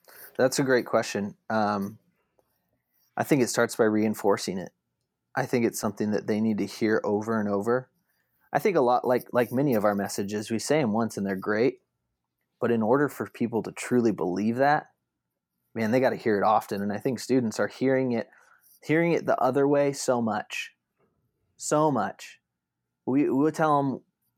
that's a great question. Um, I think it starts by reinforcing it. I think it's something that they need to hear over and over. I think a lot like like many of our messages we say them once and they're great but in order for people to truly believe that, man they got to hear it often and I think students are hearing it hearing it the other way so much so much. We, we would tell them